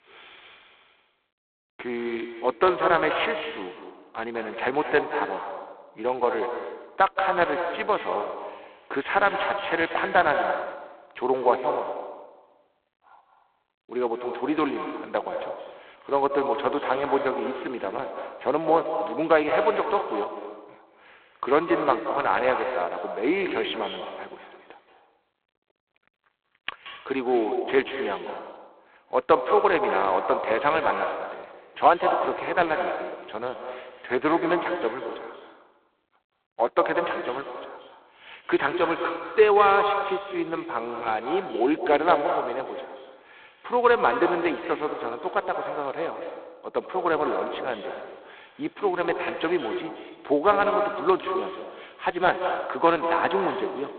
그, 어떤 사람의 실수, 아니면은 잘못된 발언, 이런 거를 딱 하나를 찝어서 그 사람 자체를 판단하는 일, 조롱과 혐오로. 우리가 보통 조리돌림 한다고 하죠. 그런 것들 뭐 저도 당해본 적이 있습니다만, 저는 뭐 누군가에게 해본 적도 없고요 그런 짓만큼은 안 해야겠다라고 매일 결심하면서 살고 있습니다. 그리고 제일 중요한 거. 어떤 프로그램이나 어떤 대상을 만났을 때 저한테도 그렇게 해달란 얘기예요. 저는 되도록이면 장점을 보자. 어떻게든 장점을 보자. 그 장점을 극대화 시킬 수 있는 방안이 뭘까를 한번 고민해 보자. 프로그램 만드는 데 있어서도 저는 똑같다고 생각을 해요. 어떤 프로그램을 런칭하는 데 있어서 이 프로그램의 단점이 뭐지? 보강하는 것도 물론 중요하죠. 하지만 그거는 나중 문제고요.